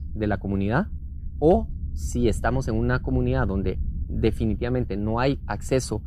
de la comunidad o si estamos en una comunidad donde... Definitivamente no hay acceso